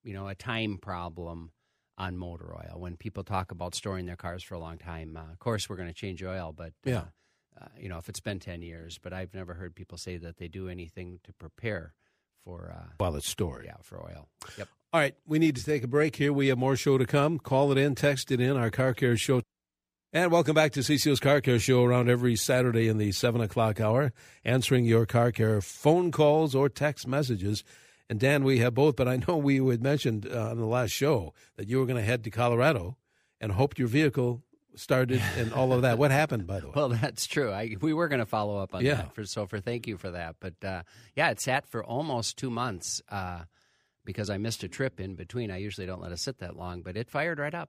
you know, a time problem on motor oil. When people talk about storing their cars for a long time, uh, of course we're going to change oil. But yeah. uh, uh, you know, if it's been ten years, but I've never heard people say that they do anything to prepare for uh, while it's stored. Yeah, for oil. Yep. All right, we need to take a break here. We have more show to come. Call it in, text it in. Our car care show. And welcome back to CCO's Car Care Show. Around every Saturday in the seven o'clock hour, answering your car care phone calls or text messages. And Dan, we have both, but I know we had mentioned uh, on the last show that you were going to head to Colorado, and hoped your vehicle started and all of that. what happened, by the way? Well, that's true. I, we were going to follow up on yeah. that. For, so, for thank you for that. But uh, yeah, it sat for almost two months. Uh, because I missed a trip in between I usually don't let it sit that long but it fired right